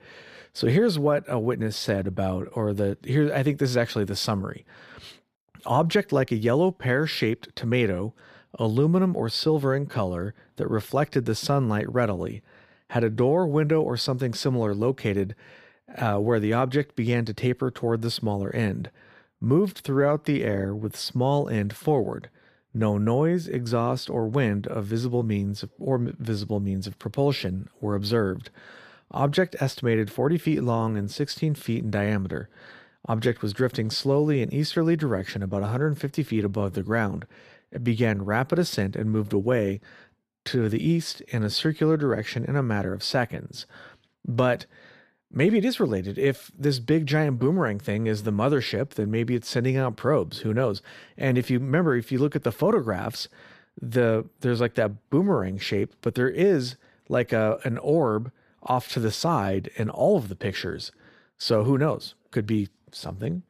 So here's what a witness said about or the here I think this is actually the summary. Object like a yellow pear shaped tomato, Aluminum or silver in color that reflected the sunlight readily had a door, window, or something similar located uh, where the object began to taper toward the smaller end. Moved throughout the air with small end forward. No noise, exhaust, or wind of visible means of, or visible means of propulsion were observed. Object estimated 40 feet long and 16 feet in diameter object was drifting slowly in easterly direction about 150 feet above the ground it began rapid ascent and moved away to the east in a circular direction in a matter of seconds but maybe it is related if this big giant boomerang thing is the mothership then maybe it's sending out probes who knows and if you remember if you look at the photographs the there's like that boomerang shape but there is like a an orb off to the side in all of the pictures so who knows could be Something